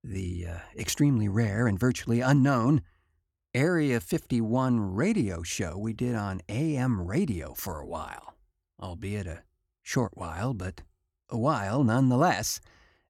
the uh, extremely rare and virtually unknown Area 51 radio show we did on AM radio for a while. Albeit a short while, but a while nonetheless.